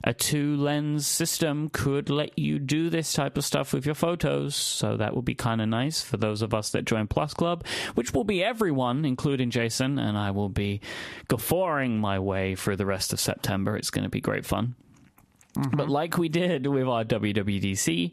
a two-lens system could let you do this type of stuff with your photos. So that would be kind of nice for those of us that join Plus Club, which will be everyone, including Jason, and I will be guffawing my way for the rest of September. It's going to be great fun. Mm-hmm. But, like we did with our WWDC